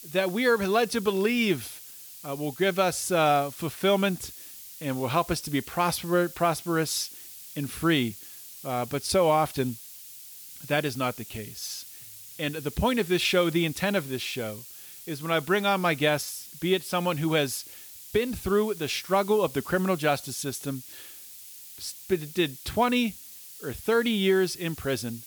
that we are led to believe. Uh, will give us uh, fulfillment and will help us to be prosper- prosperous and free. Uh, but so often, that is not the case. And the point of this show, the intent of this show, is when I bring on my guests, be it someone who has been through the struggle of the criminal justice system, sp- did 20 or 30 years in prison.